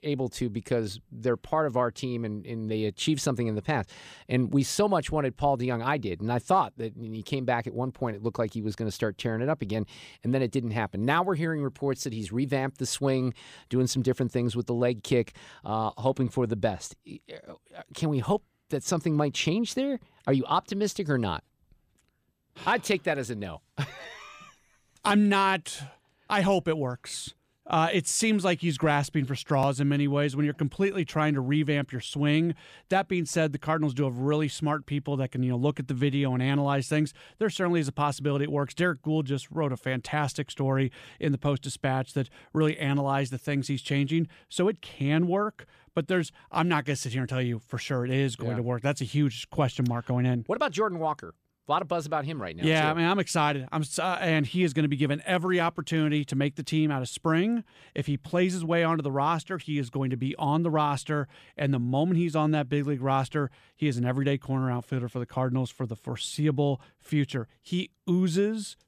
able to because they're part of our team and, and they achieved something in the past. And we so much wanted Paul DeYoung, I did. And I thought that when he came back at one point, it looked like he was going to start tearing it up again. And then it didn't happen. Now we're hearing reports that he's revamped the swing, doing some different things with the leg kick, uh, hoping for the best. Can we hope that something might change there? Are you optimistic or not? I'd take that as a no. I'm not, I hope it works. Uh, it seems like he's grasping for straws in many ways when you're completely trying to revamp your swing that being said the cardinals do have really smart people that can you know look at the video and analyze things there certainly is a possibility it works derek gould just wrote a fantastic story in the post dispatch that really analyzed the things he's changing so it can work but there's i'm not going to sit here and tell you for sure it is going yeah. to work that's a huge question mark going in what about jordan walker a lot of buzz about him right now yeah too. i mean i'm excited i'm so, and he is going to be given every opportunity to make the team out of spring if he plays his way onto the roster he is going to be on the roster and the moment he's on that big league roster he is an everyday corner outfielder for the cardinals for the foreseeable future he Oozes